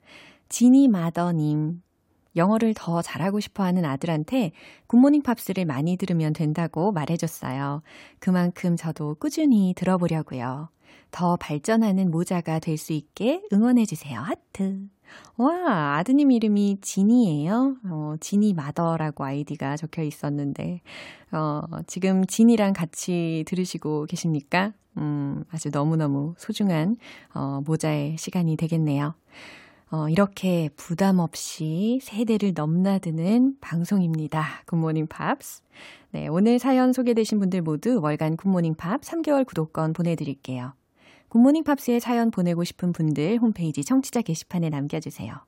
지니 마더님. 영어를 더 잘하고 싶어 하는 아들한테 굿모닝 팝스를 많이 들으면 된다고 말해줬어요. 그만큼 저도 꾸준히 들어보려고요. 더 발전하는 모자가 될수 있게 응원해주세요. 하트! 와, 아드님 이름이 진이에요. 진이 어, 마더라고 아이디가 적혀 있었는데, 어, 지금 진이랑 같이 들으시고 계십니까? 음, 아주 너무너무 소중한 어, 모자의 시간이 되겠네요. 어, 이렇게 부담 없이 세대를 넘나드는 방송입니다. 굿모닝 팝스. 네, 오늘 사연 소개되신 분들 모두 월간 굿모닝 팝 3개월 구독권 보내드릴게요. 굿모닝 팝스의 사연 보내고 싶은 분들 홈페이지 청취자 게시판에 남겨주세요.